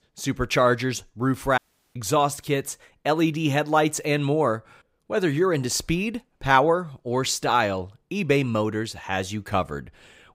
Superchargers, roof racks, exhaust kits, LED headlights, and more. Whether you're into speed, power, or style, eBay Motors has you covered.